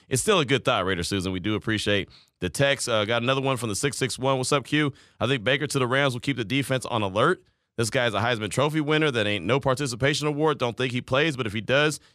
it's still a good thought raider susan we do appreciate the text. Uh, got another one from the 661 what's up q i think baker to the rams will keep the defense on alert this guy's a heisman trophy winner that ain't no participation award don't think he plays but if he does